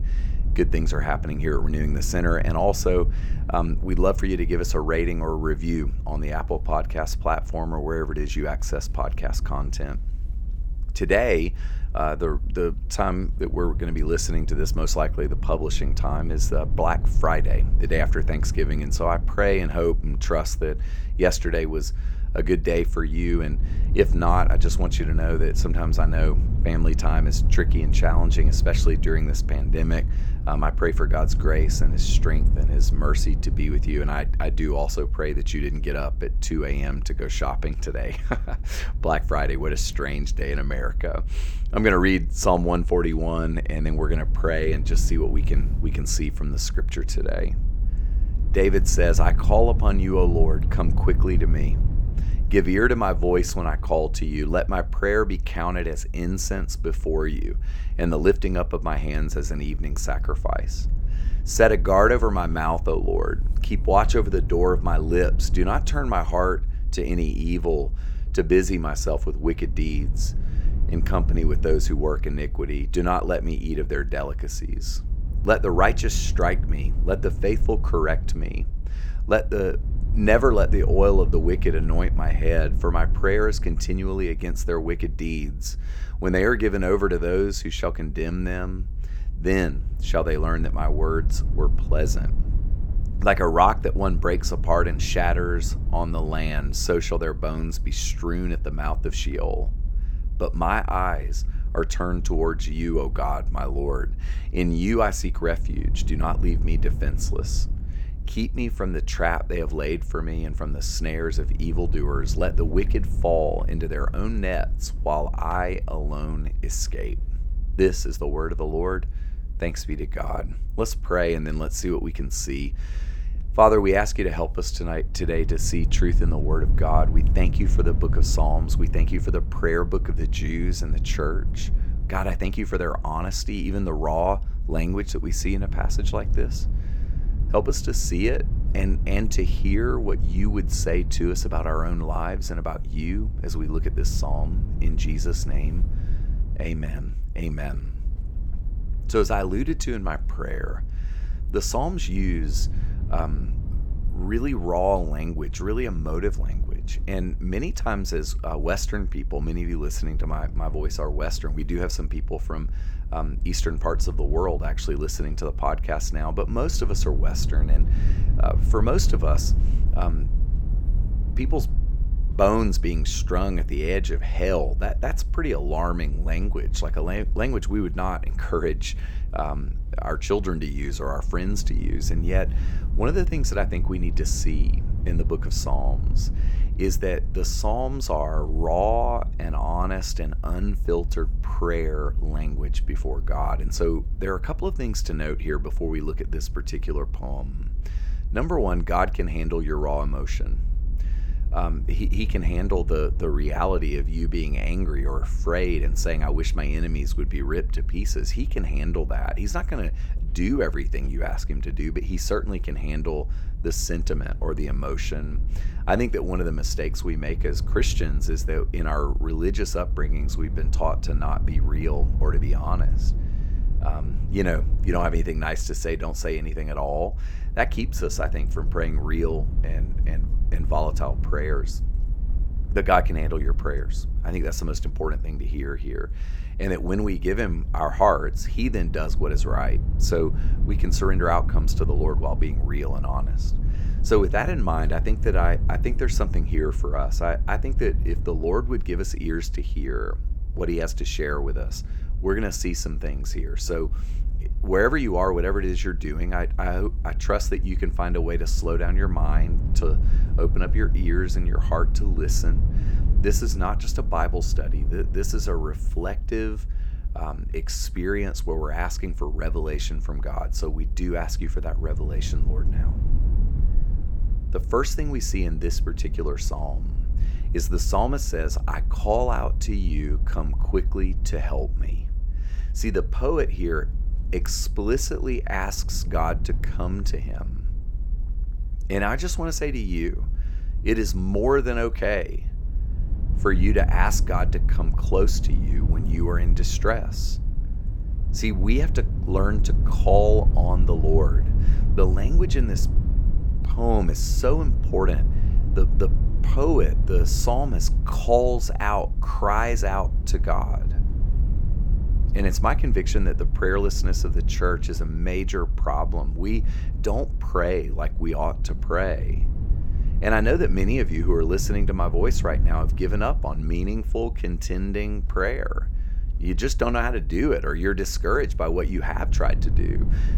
good things are happening here at Renewing the Center. And also, um, we'd love for you to give us a rating or a review on the Apple Podcast platform or wherever it is you access podcast content. Today, uh, the, the time that we're going to be listening to this, most likely the publishing time, is uh, Black Friday, the day after Thanksgiving. And so I pray and hope and trust that yesterday was. A good day for you, and if not, I just want you to know that sometimes I know family time is tricky and challenging, especially during this pandemic. Um, I pray for God's grace and His strength and His mercy to be with you, and I I do also pray that you didn't get up at two a.m. to go shopping today, Black Friday. What a strange day in America. I'm going to read Psalm 141, and then we're going to pray and just see what we can we can see from the Scripture today. David says, "I call upon you, O Lord, come quickly to me." Give ear to my voice when I call to you. Let my prayer be counted as incense before you, and the lifting up of my hands as an evening sacrifice. Set a guard over my mouth, O Lord. Keep watch over the door of my lips. Do not turn my heart to any evil, to busy myself with wicked deeds in company with those who work iniquity. Do not let me eat of their delicacies. Let the righteous strike me. Let the faithful correct me. Let the Never let the oil of the wicked anoint my head, for my prayer is continually against their wicked deeds. When they are given over to those who shall condemn them, then shall they learn that my words were pleasant. Like a rock that one breaks apart and shatters on the land, so shall their bones be strewn at the mouth of Sheol. But my eyes are turned towards you, O God, my Lord. In you I seek refuge. Do not leave me defenseless. Keep me from the trap they have laid for me and from the snares of evildoers. Let the wicked fall into their own nets while I alone escape. This is the word of the Lord. Thanks be to God. Let's pray and then let's see what we can see. Father, we ask you to help us tonight today to see truth in the Word of God. We thank you for the book of Psalms. We thank you for the prayer book of the Jews and the church. God, I thank you for their honesty, even the raw language that we see in a passage like this help us to see it and and to hear what you would say to us about our own lives and about you as we look at this psalm in Jesus name amen amen so as i alluded to in my prayer the psalms use um Really raw language, really emotive language. And many times, as uh, Western people, many of you listening to my, my voice are Western. We do have some people from um, Eastern parts of the world actually listening to the podcast now, but most of us are Western. And uh, for most of us, um, people's Bones being strung at the edge of hell, that, that's pretty alarming language, like a language we would not encourage um, our children to use or our friends to use. And yet, one of the things that I think we need to see in the book of Psalms is that the Psalms are raw and honest and unfiltered prayer language before God. And so, there are a couple of things to note here before we look at this particular poem. Number one, God can handle your raw emotion. Um, he, he can handle the, the reality of you being angry or afraid and saying, I wish my enemies would be ripped to pieces. He can handle that. He's not going to do everything you ask him to do, but he certainly can handle the sentiment or the emotion. I think that one of the mistakes we make as Christians is that in our religious upbringings, we've been taught to not be real or to be honest. Um, you know, if you don't have anything nice to say, don't say anything at all. That keeps us, I think, from praying real and, and, and volatile prayers that God can handle your prayers. I think that's the most important thing to hear here. and that when we give him our hearts, He then does what is right. So we can surrender outcomes to the Lord while being real and honest. So with that in mind, I think that I, I think there's something here for us. I, I think that if the Lord would give us ears to hear, what he has to share with us, we're going to see some things here. So, wherever you are, whatever it is you're doing, I, I I trust that you can find a way to slow down your mind, to open up your ears and your heart to listen. This is not just a Bible study; this is a reflective um, experience where we're asking for revelation from God. So, we do ask you for that revelation, Lord. Now, the first thing we see in this particular psalm is the psalmist says I call out to you come quickly to help me. See the poet here explicitly asks God to come to him. And I just want to say to you it is more than okay for you to ask God to come close to you when you are in distress. See we have to learn to call on the Lord. The language in this poem is so important. The the Poet, the psalmist calls out, cries out to God. And it's my conviction that the prayerlessness of the church is a major problem. We don't pray like we ought to pray. And I know that many of you who are listening to my voice right now have given up on meaningful, contending prayer. You just don't know how to do it, or you're discouraged by what you have tried to do.